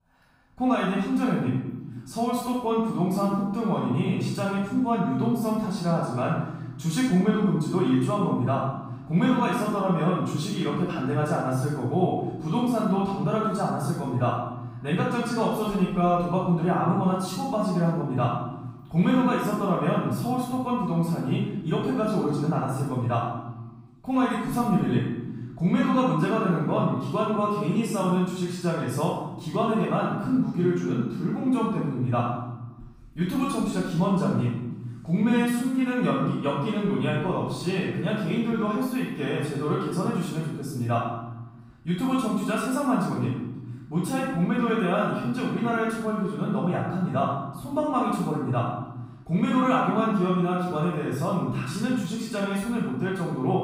콩아이디 황정현님, 서울 수도권 부동산 폭등 원인이 시장의 풍부한 유동성 탓이라 하지만 주식 공매도 금지도 일조한 겁니다. 공매도가 있었더라면 주식이 이렇게 반등하지 않았을 거고 부동산도 덩달아 뛰지 않았을 겁니다. 냉각 장치가 없어지니까 도박꾼들이 아무거나 치고 빠지기를 한 겁니다. 공매도가 있었더라면 서울 수도권 부동산이 이렇게까지 오르지는 않았을 겁니다. 콩아이디 9361님. 공매도가 문제가 되는 건 기관과 개인이 싸우는 주식시장에서 기관에게만 큰 무기를 주는 불공정 때문입니다. 유튜브 청취자 김원장님. 공매의 순기능 연기, 역기능 논의할 것 없이 그냥 개인들도 할수 있게 제도를 개선해 주시면 좋겠습니다. 유튜브 청취자 세상만지구님. 무차입 공매도에 대한 현재 우리나라의 처벌 기준은 너무 약합니다. 손방망이 처벌입니다. 공매도를 악용한 기업이나 기관에 대해선 다시는 주식시장에 손을 못댈 정도로